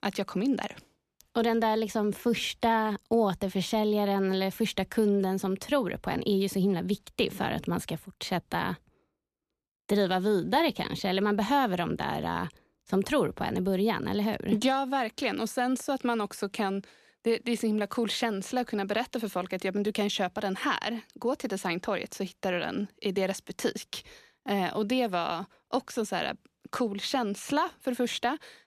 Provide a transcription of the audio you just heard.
Att jag kom in där. Och den där liksom första återförsäljaren eller första kunden som tror på en är ju så himla viktig för att man ska fortsätta driva vidare kanske. Eller man behöver de där som tror på en i början, eller hur? Ja, verkligen. Och sen så att man också kan... Det, det är så himla cool känsla att kunna berätta för folk att ja, men du kan köpa den här. Gå till Designtorget så hittar du den i deras butik. Eh, och det var också en cool känsla för första.